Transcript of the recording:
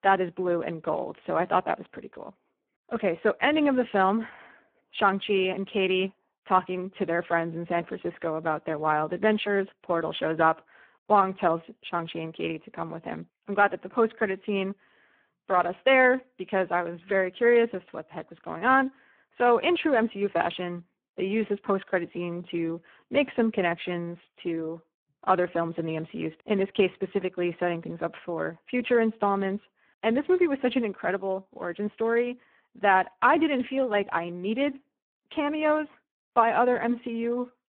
that is blue and gold. So I thought that was pretty cool. Okay, so ending of the film, Shang Chi and Katie talking to their friends in San Francisco about their wild adventures. Portal shows up. Wong tells Shang Chi and Katie to come with him. I'm glad that the post credit scene brought us there because I was very curious as to what the heck was going on. So in true MCU fashion, they use this post credit scene to make some connections to. Other films in the MCUs, in this case specifically setting things up for future installments. And this movie was such an incredible origin story that I didn't feel like I needed cameos by other MCU